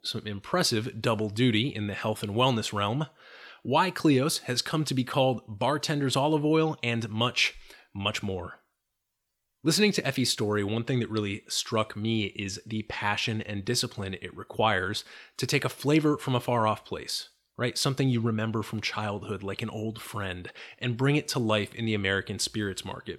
some impressive double duty in the health and wellness realm why Cleos has come to be called Bartender's Olive Oil, and much, much more. Listening to Effie's story, one thing that really struck me is the passion and discipline it requires to take a flavor from a far off place, right? Something you remember from childhood, like an old friend, and bring it to life in the American spirits